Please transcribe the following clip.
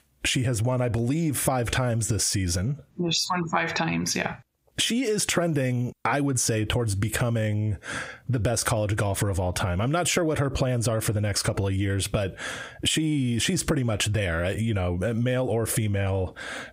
She has won, I believe, five times this season, she' won five times, yeah, she is trending, I would say, towards becoming the best college golfer of all time. I'm not sure what her plans are for the next couple of years, but she she's pretty much there, you know, male or female,